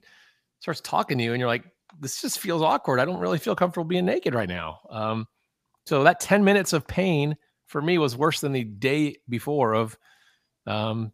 starts talking to you. And you're like, this just feels awkward. I don't really feel comfortable being naked right now. Um, so, that 10 minutes of pain for me was worse than the day before of, um,